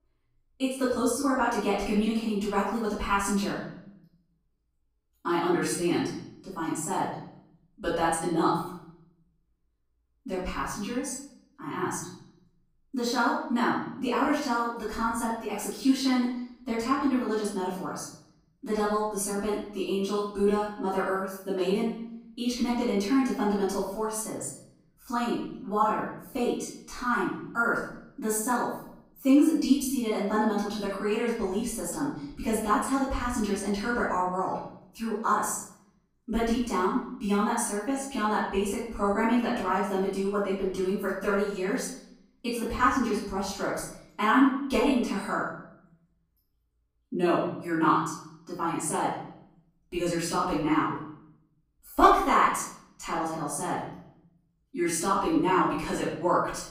it's the closest we're about to get to communicating directly with a passenger. I understand, Defiant said. But that's enough. They're passengers? I asked. The shell? No. The outer shell, the concept, the execution, they're tapped into religious metaphors. The devil, the serpent, the angel, Buddha, Mother Earth, the maiden, each connected in turn to fundamental forces flame, water, fate, time, earth, the self. Things deep seated and fundamental to their creator's belief system because that's how the passengers interpret our world through us. But deep down, beyond that surface, beyond that basic programming that drives them to do what they've been doing for 30 years, it's the passenger's brushstrokes, and I'm getting to her. No, you're not, Defiant said, because you're stopping now. Fuck that, Tattletail said. You're stopping now because it worked.